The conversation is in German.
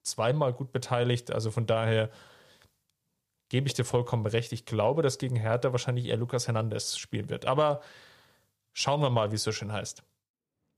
zweimal gut beteiligt. Also von daher gebe ich dir vollkommen recht. Ich glaube, dass gegen Hertha wahrscheinlich eher Lukas Hernandez spielen wird. Aber schauen wir mal, wie es so schön heißt.